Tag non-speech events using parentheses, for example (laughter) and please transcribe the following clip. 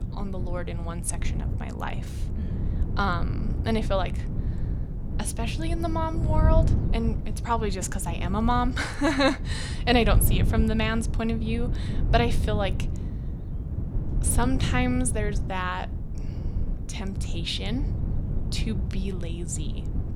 on the lord in one section of my life mm-hmm. um, and i feel like Especially in the mom world, and it's probably just because I am a mom (laughs) and I don't see it from the man's point of view, but I feel like sometimes there's that temptation to be lazy